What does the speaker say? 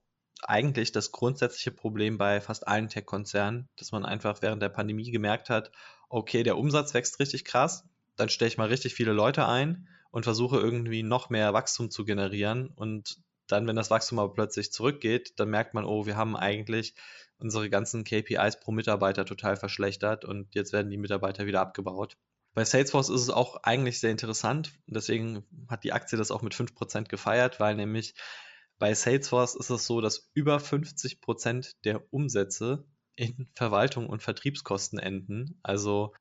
eigentlich das grundsätzliche Problem bei fast allen Tech-Konzernen, dass man einfach während der Pandemie gemerkt hat, okay, der Umsatz wächst richtig krass, dann stelle ich mal richtig viele Leute ein und versuche irgendwie noch mehr Wachstum zu generieren. Und dann, wenn das Wachstum aber plötzlich zurückgeht, dann merkt man, oh, wir haben eigentlich unsere ganzen KPIs pro Mitarbeiter total verschlechtert und jetzt werden die Mitarbeiter wieder abgebaut. Bei Salesforce ist es auch eigentlich sehr interessant. Deswegen hat die Aktie das auch mit 5% gefeiert, weil nämlich bei Salesforce ist es so, dass über 50% der Umsätze in Verwaltung und Vertriebskosten enden. Also